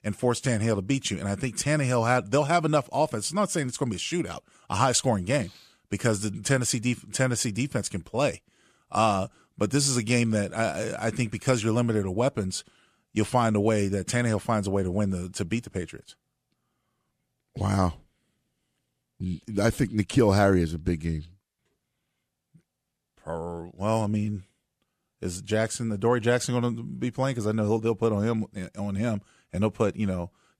And force Tannehill to beat you. And I think Tannehill had, they'll have enough offense. It's not saying it's going to be a shootout, a high scoring game because the Tennessee, def, Tennessee defense can play. Uh, but this is a game that I, I think because you're limited to weapons, you'll find a way that Tannehill finds a way to win the, to beat the Patriots. Wow. I think Nikhil Harry is a big game. Per, well, I mean, is Jackson the Dory Jackson going to be playing? Because I know he'll, they'll put on him on him, and they'll put you know